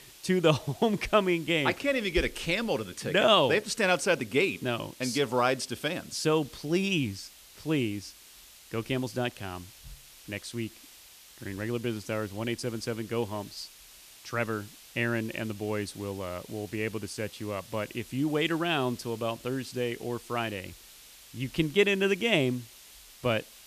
to the homecoming game. I can't even get a camel to the ticket. No. They have to stand outside the gate no. and so, give rides to fans. So please, please, go gocamels.com next week during regular business hours, one eight seven seven Go Humps, Trevor. Aaron and the boys will uh, will be able to set you up, but if you wait around till about Thursday or Friday, you can get into the game, but